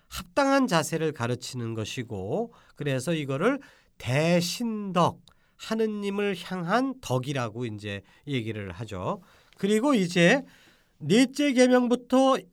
합당한 자세를 가르치는 것이고, 그래서 이거를 대신덕, 하느님을 향한 덕이라고 이제 얘기를 하죠. 그리고 이제 넷째 개명부터